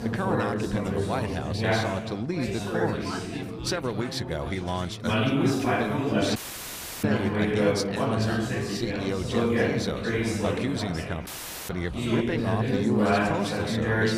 the current occupant of the White House has sought to lead the chorus. Several weeks ago, he launched a tweet-driven crusade against Amazon and CEO Jeff Bezos, accusing the company of ripping off the U.S. Postal Service